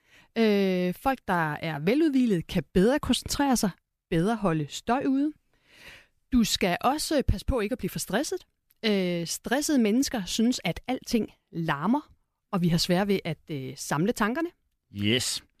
Øh, folk, der er veludvilede, kan bedre koncentrere sig, bedre holde støj ude. Du skal også passe på ikke at blive for stresset. Øh, stressede mennesker synes, at alting larmer, og vi har svært ved at øh, samle tankerne. Yes.